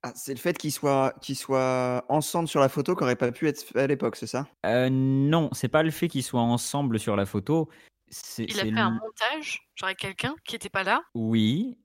Ah, c'est le fait qu'ils soient, qu'ils soient ensemble sur la photo qui pas pu être fait à l'époque, c'est ça euh, Non, c'est pas le fait qu'ils soient ensemble sur la photo. C'est, il c'est a fait le... un montage, genre avec quelqu'un qui n'était pas là Oui,